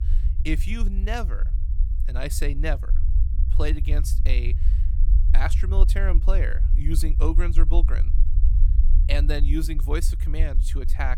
If you've never, and I say never, played against a Astra Militarum player using Ogrins or Bulgrin, and then using Voice of Command to